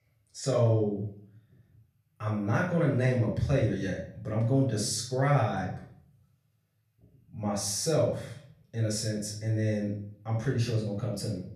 So I'm not going to name a player yet, but I'm going to describe myself in a sense and then I'm pretty sure it's going to come to me.